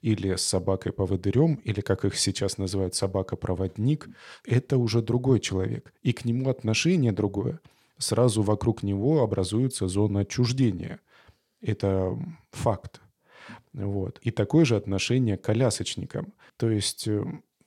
или с собакой-поводырем, или как их сейчас называют, собака-проводник mm-hmm. это уже другой человек, и к нему отношение другое. Сразу вокруг него образуется зона отчуждения. Это факт. Вот. И такое же отношение к колясочникам, то